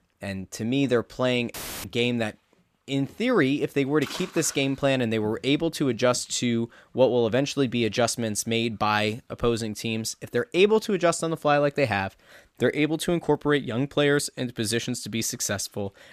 and to me they're playing a game that. In theory, if they were to keep this game plan and they were able to adjust to what will eventually be adjustments made by opposing teams, if they're able to adjust on the fly like they have, they're able to incorporate young players into positions to be successful